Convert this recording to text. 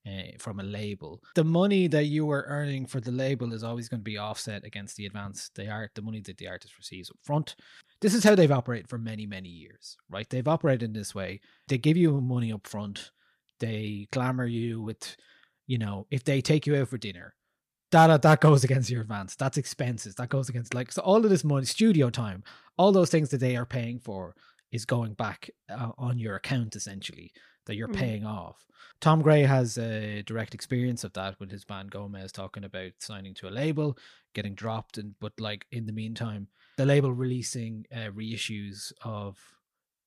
from a label. The money that you are earning for the label is always going to be offset against the advance, the, the money that the artist receives up front. This is how they've operated for many, many years, right? They've operated in this way. They give you money up front, they glamour you with, you know, if they take you out for dinner. That, uh, that goes against your advance. That's expenses. That goes against, like, so all of this money, studio time, all those things that they are paying for is going back uh, on your account, essentially, that you're mm-hmm. paying off. Tom Gray has a direct experience of that with his band Gomez talking about signing to a label, getting dropped, and but, like, in the meantime, the label releasing uh, reissues of